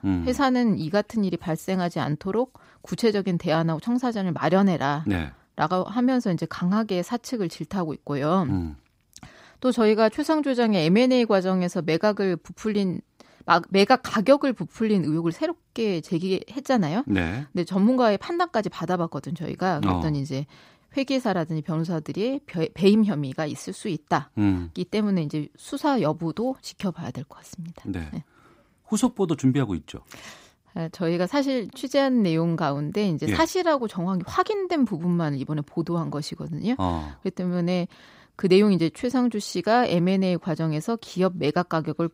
회사는 이 같은 일이 발생하지 않도록 구체적인 대안하고 청사전을 마련해라. 네. 라고 하면서 이제 강하게 사측을 질타하고 있고요. 음. 또 저희가 최상조장의 M&A 과정에서 매각을 부풀린, 매각 가격을 부풀린 의혹을 새롭게 제기했잖아요. 그런데 네. 전문가의 판단까지 받아봤거든요. 저희가 어떤 이제 회계사라든지 변호사들이 배임 혐의가 있을 수 있다. 기 음. 때문에 이제 수사 여부도 지켜봐야 될것 같습니다. 네. 후속 보도 준비하고 있죠? 저희가 사실 취재한 내용 가운데, 이제 예. 사실하고 정확히 확인된 부분만 이번에 보도한 것이거든요. 어. 그렇기 때문에 그 내용이 이제 최상주 씨가 M&A 과정에서 기업 매각 가격을